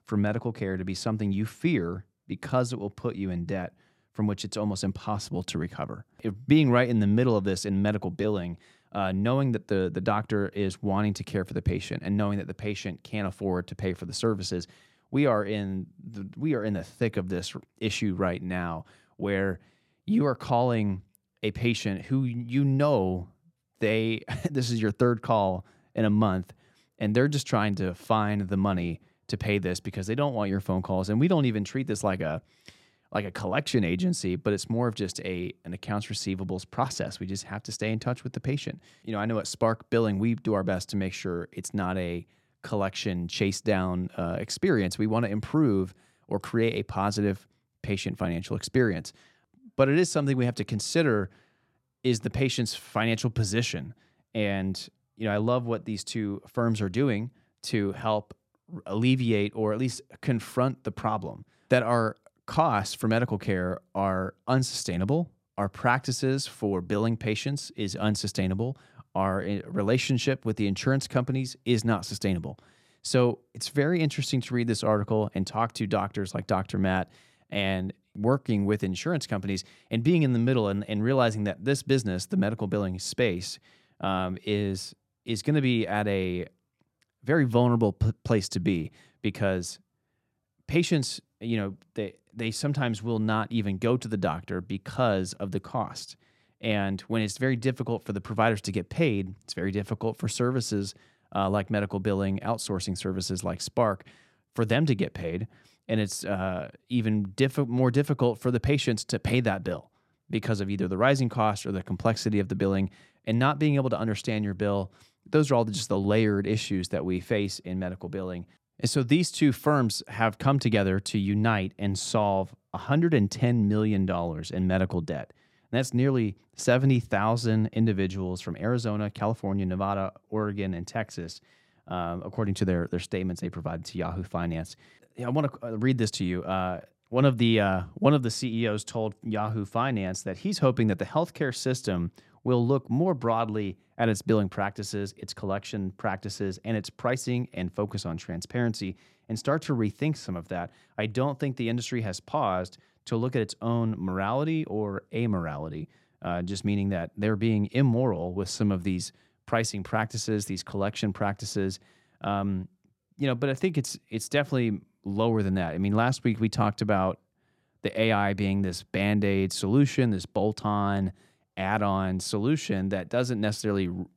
for medical care to be something you fear because it will put you in debt, from which it's almost impossible to recover." If being right in the middle of this in medical billing, uh, knowing that the, the doctor is wanting to care for the patient and knowing that the patient can't afford to pay for the services, we are in the, we are in the thick of this issue right now. Where you are calling a patient who you know they, this is your third call in a month, and they're just trying to find the money to pay this because they don't want your phone calls and we don't even treat this like a like a collection agency, but it's more of just a an accounts receivables process. We just have to stay in touch with the patient. You know, I know at Spark billing, we do our best to make sure it's not a collection chase down uh, experience. We want to improve or create a positive, patient financial experience but it is something we have to consider is the patient's financial position and you know I love what these two firms are doing to help alleviate or at least confront the problem that our costs for medical care are unsustainable our practices for billing patients is unsustainable our relationship with the insurance companies is not sustainable so it's very interesting to read this article and talk to doctors like Dr. Matt and working with insurance companies and being in the middle and, and realizing that this business, the medical billing space, um, is, is going to be at a very vulnerable p- place to be because patients, you know, they, they sometimes will not even go to the doctor because of the cost. And when it's very difficult for the providers to get paid, it's very difficult for services uh, like medical billing, outsourcing services like Spark, for them to get paid. And it's uh, even diff- more difficult for the patients to pay that bill because of either the rising cost or the complexity of the billing and not being able to understand your bill. Those are all just the layered issues that we face in medical billing. And so these two firms have come together to unite and solve $110 million in medical debt. And that's nearly 70,000 individuals from Arizona, California, Nevada, Oregon, and Texas. Um, according to their their statements they provided to Yahoo Finance, I want to read this to you. Uh, one of the uh, one of the CEOs told Yahoo Finance that he's hoping that the healthcare system will look more broadly at its billing practices, its collection practices, and its pricing and focus on transparency and start to rethink some of that. I don't think the industry has paused to look at its own morality or amorality, uh, just meaning that they're being immoral with some of these, pricing practices these collection practices um, you know but i think it's it's definitely lower than that i mean last week we talked about the ai being this band-aid solution this bolt-on add-on solution that doesn't necessarily r-